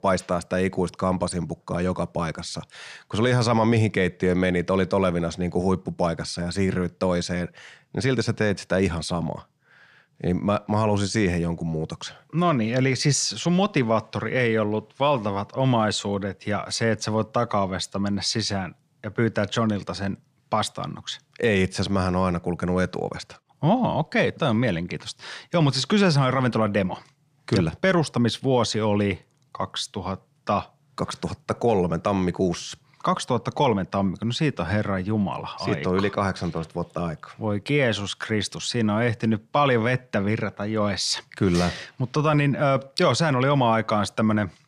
paistaa sitä ikuista kampasimpukkaa joka paikassa. Kun se oli ihan sama, mihin keittiöön menit, olit olevinnassa niin huippupaikassa ja siirryit toiseen, niin silti sä teit sitä ihan samaa. Niin mä, mä, halusin siihen jonkun muutoksen. No niin, eli siis sun motivaattori ei ollut valtavat omaisuudet ja se, että sä voit takavesta mennä sisään ja pyytää Johnilta sen pastaannoksen. Ei, itse asiassa mähän oon aina kulkenut etuovesta. Joo, oh, okei, okay. tämä on mielenkiintoista. Joo, mutta siis kyseessä on ravintola demo. Kyllä. Ja perustamisvuosi oli 2000... 2003 tammikuussa. 2003. tammikuuta, no siitä on Herran Jumala-aika. Siitä aika. On yli 18 vuotta aikaa. Voi Jeesus Kristus, siinä on ehtinyt paljon vettä virrata joessa. Kyllä. Mutta tota niin, joo, sehän oli omaa aikaansa tämmöinen